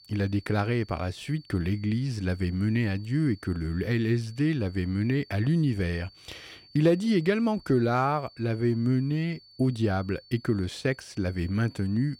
Il a déclaré par la suite que l'église l'avait mené à Dieu et que le LSD l'avait mené à l'univers. Il a dit également que l'art l'avait mené au diable et que le sexe l'avait maintenu